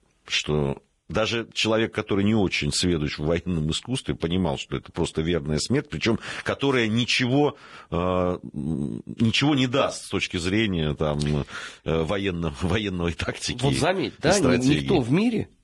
что... Даже человек, который не очень сведущ в военном искусстве, понимал, что это просто верная смерть, причем, которая ничего, э, ничего не даст с точки зрения э, военной тактики. Вот заметьте, да, никто в мире